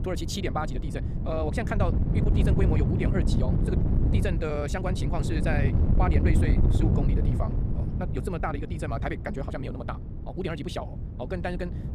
土耳其七点八级的地震，呃，我现在看到预估地震规模有五点二级哦，这个。地震的相关情况是在花莲瑞穗十五公里的地方哦，那有这么大的一个地震吗？台北感觉好像没有那么大哦，五点二级不小哦哦，跟但是跟